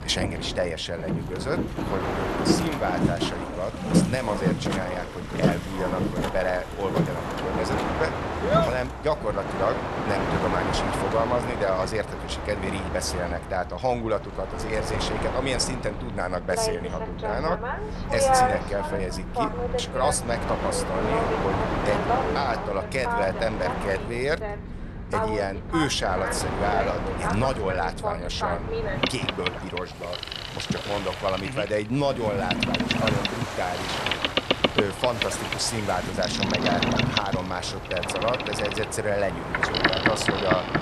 és engem is teljesen lenyűgözött, hogy ugye ők a színváltásaikat azt nem azért csinálják, hogy elbújjanak, vagy beleolvadjanak a környezetükbe, hanem gyakorlatilag, nem tudományos így fogalmazni, de az értetőség kedvéért így beszélnek. Tehát a hangulatukat, az érzéseiket, amilyen szinten tudnának beszélni, ha tudnának, ezt színekkel fejezik ki. És akkor azt megtapasztalni, hogy egy általa kedvelt ember kedvéért egy ilyen ősállatszerű állat, ilyen nagyon látványosan, kékből-pirosba, most csak mondok valamit, uh-huh. de egy nagyon látványos, nagyon brutális, fantasztikus színváltozáson megy át három másodperc alatt, ez, ez, egyszerűen lenyűgöző. Tehát az, hogy a